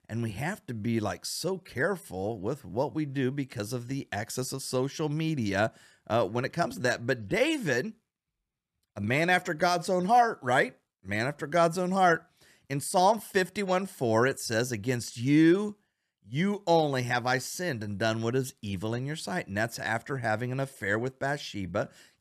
And we have to be like so careful with what we do because of the access of social media uh, when it comes to that. But David, a man after God's own heart, right? Man after God's own heart. In Psalm 51 4, it says, Against you, you only have I sinned and done what is evil in your sight. And that's after having an affair with Bathsheba,